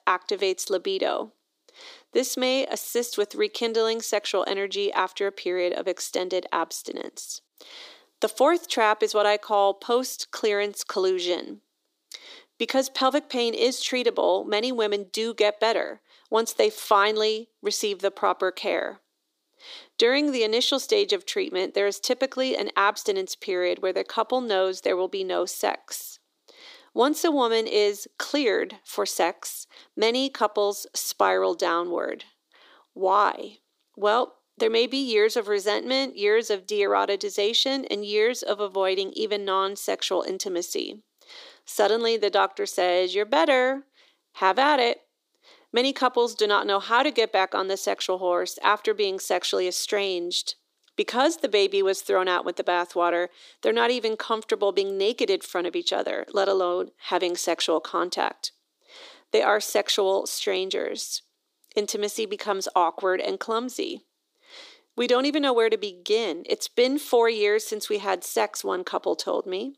activates libido. This may assist with rekindling sexual energy after a period of extended abstinence. The fourth trap is what I call post clearance collusion. Because pelvic pain is treatable, many women do get better. Once they finally receive the proper care. During the initial stage of treatment, there is typically an abstinence period where the couple knows there will be no sex. Once a woman is cleared for sex, many couples spiral downward. Why? Well, there may be years of resentment, years of de erotization, and years of avoiding even non sexual intimacy. Suddenly the doctor says, You're better, have at it. Many couples do not know how to get back on the sexual horse after being sexually estranged. Because the baby was thrown out with the bathwater, they're not even comfortable being naked in front of each other, let alone having sexual contact. They are sexual strangers. Intimacy becomes awkward and clumsy. We don't even know where to begin. It's been four years since we had sex, one couple told me.